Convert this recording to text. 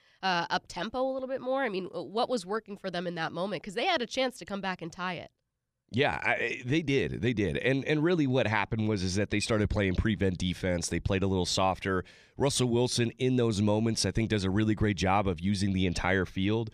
uh, up tempo a little bit more? I mean, what was working for them in that moment? Because they had a chance to come back and tie it. Yeah, I, they did. They did, and and really, what happened was is that they started playing prevent defense. They played a little softer. Russell Wilson, in those moments, I think does a really great job of using the entire field,